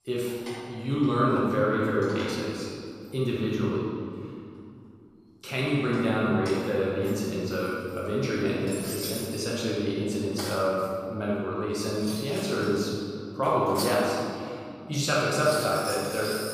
if you learn the very, very basics individually, can you bring down the rate, the, the incidence of, of injury? And the, is it essentially the incidence of medical release? And the answer is probably yes. You just have to accept the fact that there